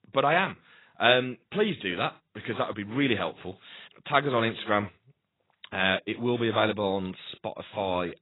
but I am. Um, please do that because that would be really helpful. Tag us on Instagram. Uh, it will be available on Spotify